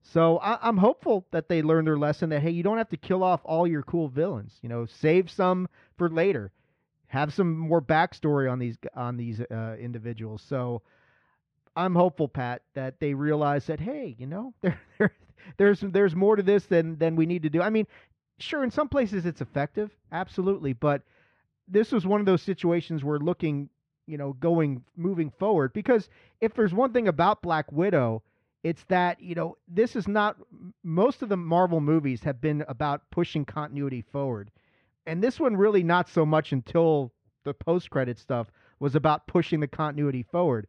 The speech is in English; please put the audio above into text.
So I, I'm hopeful that they learned their lesson that hey, you don't have to kill off all your cool villains. You know, save some for later. Have some more backstory on these on these uh, individuals. So I'm hopeful, Pat, that they realize that, hey, you know, there, there there's there's more to this than than we need to do. I mean, sure, in some places it's effective, absolutely, but this was one of those situations we're looking, you know, going moving forward, because if there's one thing about Black Widow. It's that, you know, this is not. Most of the Marvel movies have been about pushing continuity forward. And this one, really, not so much until the post credit stuff was about pushing the continuity forward.